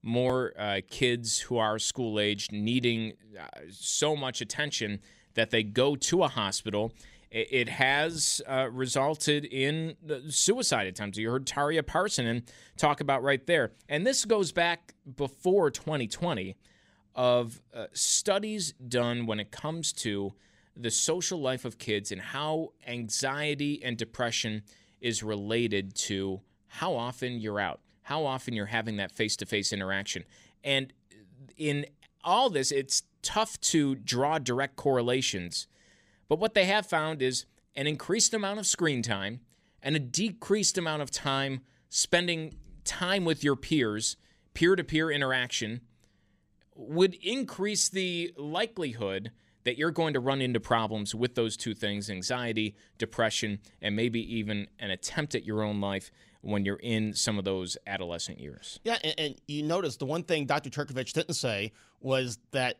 more uh, kids who are school aged needing uh, so much attention that they go to a hospital. It has uh, resulted in suicide attempts. You heard Taria Parson talk about right there. And this goes back before 2020. Of uh, studies done when it comes to the social life of kids and how anxiety and depression is related to how often you're out, how often you're having that face to face interaction. And in all this, it's tough to draw direct correlations, but what they have found is an increased amount of screen time and a decreased amount of time spending time with your peers, peer to peer interaction would increase the likelihood that you're going to run into problems with those two things anxiety, depression and maybe even an attempt at your own life when you're in some of those adolescent years. Yeah, and, and you notice the one thing Dr. Turkovich didn't say was that